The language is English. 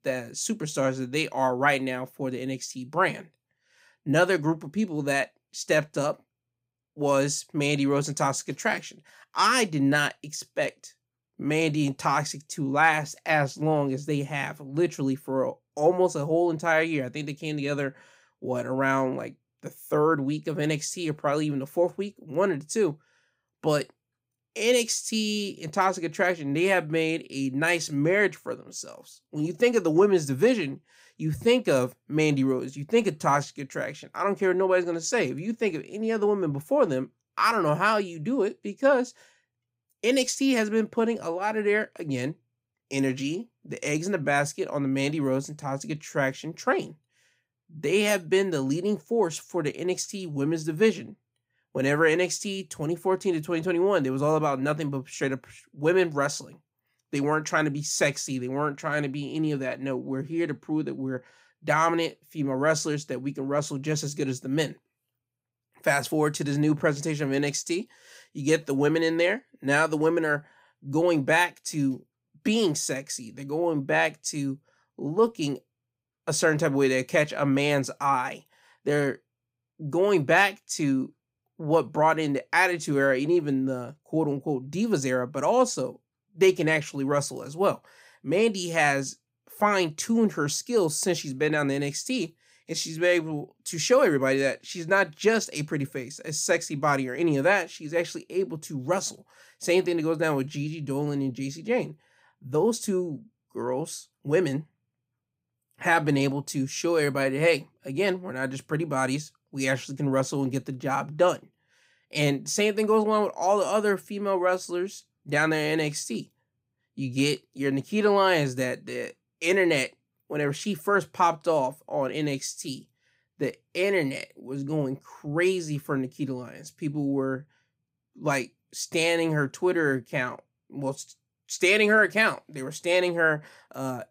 the superstars that they are right now for the NXT brand. Another group of people that stepped up was Mandy Rose and Toxic Attraction. I did not expect Mandy and Toxic to last as long as they have, literally for a, almost a whole entire year. I think they came together what around like the third week of NXT, or probably even the fourth week, one or the two. But NXT and Toxic Attraction, they have made a nice marriage for themselves. When you think of the women's division, you think of Mandy Rose, you think of Toxic Attraction. I don't care what nobody's gonna say. If you think of any other women before them, I don't know how you do it because. NXT has been putting a lot of their again energy, the eggs in the basket on the Mandy Rose and Toxic Attraction train. They have been the leading force for the NXT women's division. Whenever NXT twenty fourteen to twenty twenty one, it was all about nothing but straight up women wrestling. They weren't trying to be sexy. They weren't trying to be any of that. No, we're here to prove that we're dominant female wrestlers that we can wrestle just as good as the men. Fast forward to this new presentation of NXT. You get the women in there. Now the women are going back to being sexy. They're going back to looking a certain type of way to catch a man's eye. They're going back to what brought in the attitude era and even the quote unquote divas era, but also they can actually wrestle as well. Mandy has fine tuned her skills since she's been on the NXT. And she's been able to show everybody that she's not just a pretty face, a sexy body, or any of that. She's actually able to wrestle. Same thing that goes down with Gigi Dolan and J.C. Jane. Those two girls, women, have been able to show everybody, that, hey, again, we're not just pretty bodies. We actually can wrestle and get the job done. And same thing goes along with all the other female wrestlers down there in NXT. You get your Nikita Lyons, that the internet. Whenever she first popped off on NXT, the internet was going crazy for Nikita Lyons. People were like standing her Twitter account. Well, st- standing her account. They were standing her